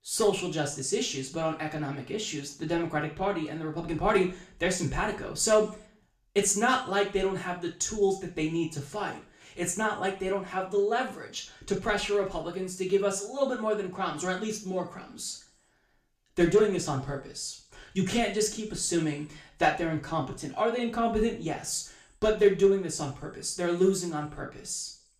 social justice issues, but on economic issues, the Democratic Party and the Republican Party, they're simpatico. So it's not like they don't have the tools that they need to fight. It's not like they don't have the leverage to pressure Republicans to give us a little bit more than crumbs or at least more crumbs. They're doing this on purpose. You can't just keep assuming that they're incompetent. Are they incompetent? Yes. But they're doing this on purpose. They're losing on purpose.